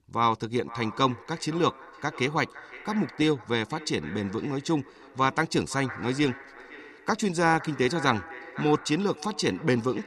vào thực hiện thành công các chiến lược, các kế hoạch, các mục tiêu về phát triển bền vững nói chung và tăng trưởng xanh nói riêng. Các chuyên gia kinh tế cho rằng một chiến lược phát triển bền vững